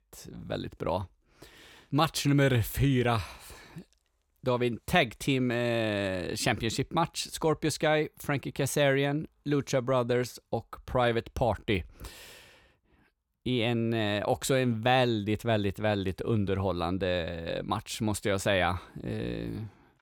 väldigt bra. Match nummer fyra. Då har vi en tag team eh, Championship-match. Scorpio sky, Frankie Kazarian, Lucha Brothers och Private Party. I en eh, också en väldigt, väldigt, väldigt underhållande match, måste jag säga.